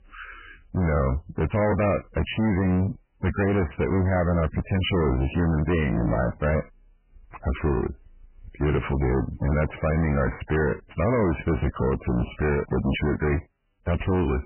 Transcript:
You know, it's all about achieving the greatest that we have in our potential as a human being in life, right? Absolutely. Beautiful, dude. And that's finding our spirit. It's not always physical, it's in the spirit. Wouldn't you agree? Absolutely.